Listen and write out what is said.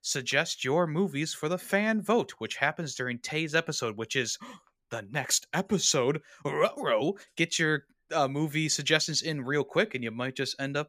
suggest your movies for the fan vote, which happens during Tay's episode, which is the next episode. Row, Get your uh, movie suggestions in real quick, and you might just end up